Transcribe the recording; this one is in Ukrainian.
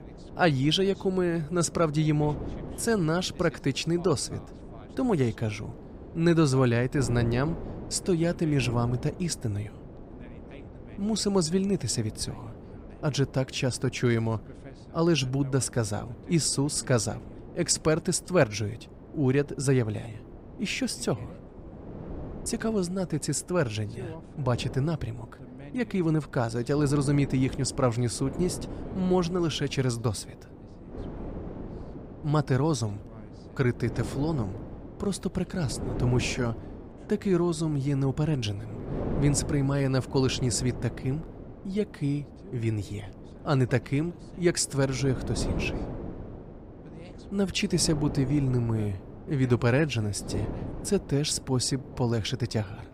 а їжа, яку ми насправді їмо, це наш практичний досвід. Тому я й кажу: не дозволяйте знанням стояти між вами та істиною. мусимо звільнитися від цього, адже так часто чуємо. але ж Будда сказав, ісус сказав. Експерти стверджують. Уряд заявляє. І що з цього? Цікаво знати ці ствердження, бачити напрямок, який вони вказують, але зрозуміти їхню справжню сутність можна лише через досвід. Мати розум, крити тефлоном, просто прекрасно, тому що такий розум є неупередженим. Він сприймає навколишній світ таким, який він є, а не таким, як стверджує хтось інший. Навчитися бути вільними від упередженості це теж спосіб полегшити тягар.